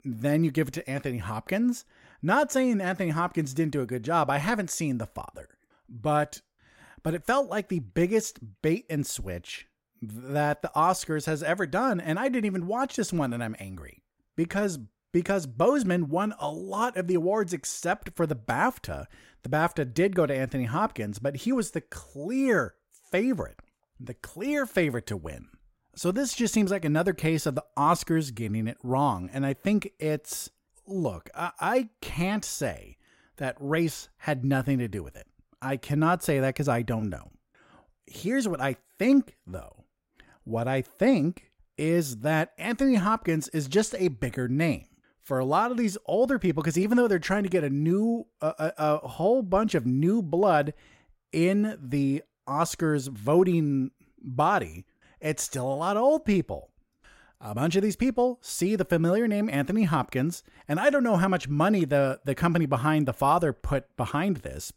then you give it to Anthony Hopkins not saying Anthony Hopkins didn't do a good job I haven't seen the father but but it felt like the biggest bait and switch that the Oscars has ever done and I didn't even watch this one and I'm angry because because Boseman won a lot of the awards except for the BAFTA the BAFTA did go to Anthony Hopkins but he was the clear Favorite, the clear favorite to win. So this just seems like another case of the Oscars getting it wrong. And I think it's, look, I can't say that race had nothing to do with it. I cannot say that because I don't know. Here's what I think though what I think is that Anthony Hopkins is just a bigger name for a lot of these older people because even though they're trying to get a new, a, a, a whole bunch of new blood in the Oscar's voting body—it's still a lot of old people. A bunch of these people see the familiar name Anthony Hopkins, and I don't know how much money the the company behind the father put behind this,